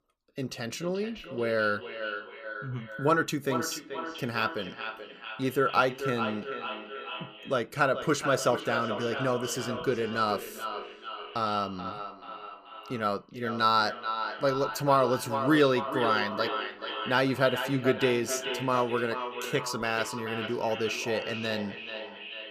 intentionally where Mm-hmm. one or two things can happen either i can like kind of push myself down and be like no this isn't good enough um you know you're not like look, tomorrow let's really grind like now you've had a few good days tomorrow we're gonna kick some ass and you're gonna do all this shit and then